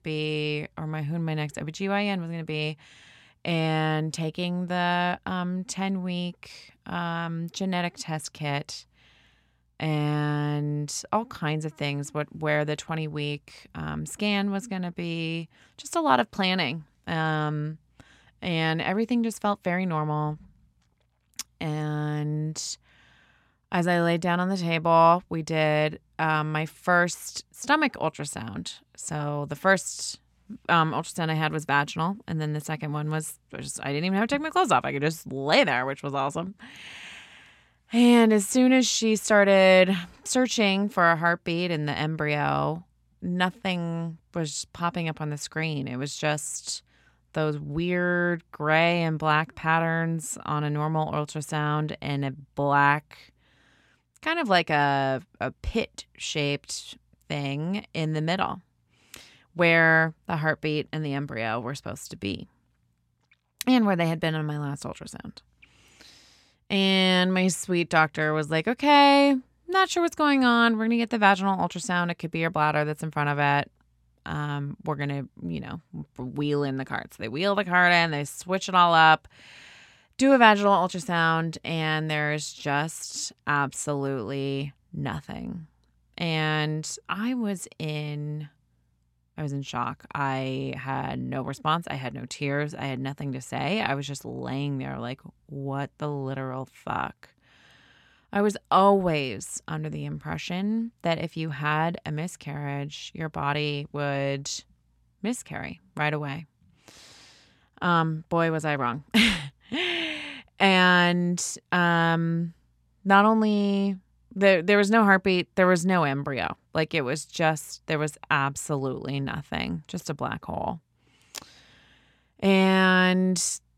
be or my who my next OBGYN was going to be and taking the um 10 week um genetic test kit and all kinds of things what where the 20 week um scan was going to be just a lot of planning. Um and everything just felt very normal. And as I laid down on the table, we did um, my first stomach ultrasound. So the first um, ultrasound I had was vaginal. And then the second one was, was just, I didn't even have to take my clothes off. I could just lay there, which was awesome. And as soon as she started searching for a heartbeat in the embryo, nothing was popping up on the screen. It was just. Those weird gray and black patterns on a normal ultrasound, and a black, kind of like a, a pit shaped thing in the middle where the heartbeat and the embryo were supposed to be, and where they had been on my last ultrasound. And my sweet doctor was like, Okay, I'm not sure what's going on. We're going to get the vaginal ultrasound. It could be your bladder that's in front of it um we're going to you know wheel in the cart so they wheel the cart in they switch it all up do a vaginal ultrasound and there's just absolutely nothing and i was in i was in shock i had no response i had no tears i had nothing to say i was just laying there like what the literal fuck I was always under the impression that if you had a miscarriage, your body would miscarry right away. Um, boy, was I wrong! and um, not only there there was no heartbeat, there was no embryo. Like it was just there was absolutely nothing, just a black hole. And.